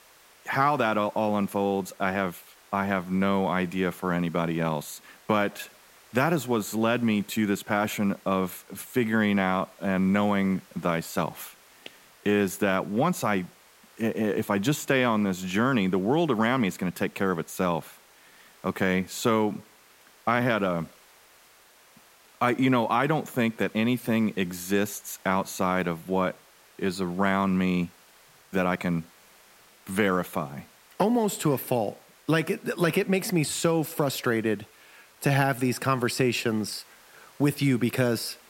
how that all unfolds i have i have no idea for anybody else but that is what's led me to this passion of figuring out and knowing thyself is that once i if i just stay on this journey the world around me is going to take care of itself okay so i had a I you know I don't think that anything exists outside of what is around me that I can verify almost to a fault like like it makes me so frustrated to have these conversations with you because